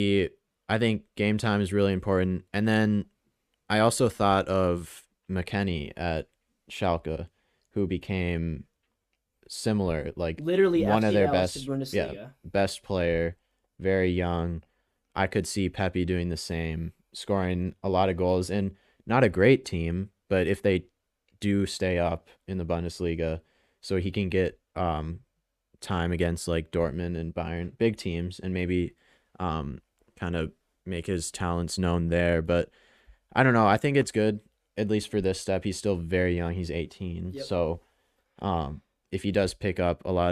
I think game time is really important, and then I also thought of McKenny at Schalke, who became similar, like literally one of their the best, in yeah, best player. Very young. I could see Pepe doing the same, scoring a lot of goals. And not a great team, but if they do stay up in the Bundesliga, so he can get um, time against like Dortmund and Bayern, big teams, and maybe. Um, Kind of make his talents known there, but I don't know. I think it's good at least for this step. He's still very young. He's eighteen, yep. so um, if he does pick up a